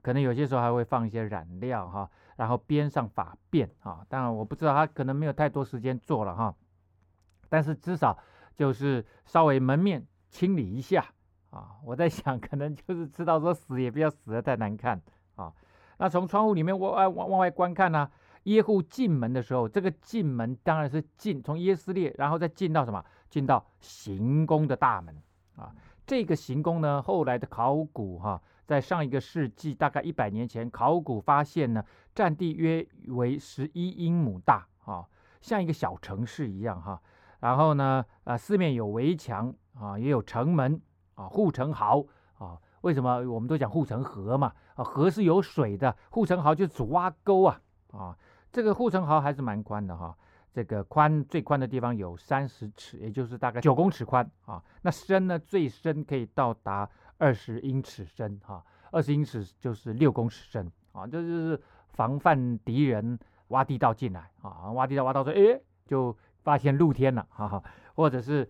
可能有些时候还会放一些染料哈、哦，然后边上法辫啊，哦、当然我不知道他可能没有太多时间做了哈、哦，但是至少就是稍微门面清理一下啊、哦，我在想可能就是知道说死也不要死的太难看啊、哦，那从窗户里面往外往往外观看呢、啊，耶户进门的时候，这个进门当然是进从耶斯列，然后再进到什么，进到行宫的大门。啊，这个行宫呢，后来的考古哈、啊，在上一个世纪大概一百年前，考古发现呢，占地约为十一英亩大啊，像一个小城市一样哈、啊。然后呢，啊，四面有围墙啊，也有城门啊，护城壕啊。为什么我们都讲护城河嘛？啊，河是有水的，护城壕就是主挖沟啊。啊，这个护城壕还是蛮宽的哈。啊这个宽最宽的地方有三十尺，也就是大概九公尺宽啊。那深呢，最深可以到达二十英尺深哈二十英尺就是六公尺深啊。这就是防范敌人挖地道进来啊，挖地道挖到说，诶，就发现露天了哈、啊，或者是